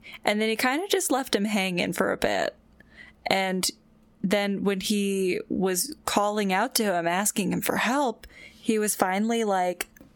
And then he kind of just left him hanging for a bit. And then when he was calling out to him, asking him for help, he was finally like,